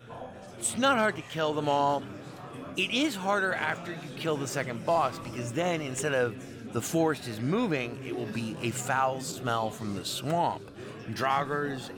It's not hard to kill them all. It is harder after you kill the second boss because then instead of the forest is moving, it will be a foul smell from the swamp and draggers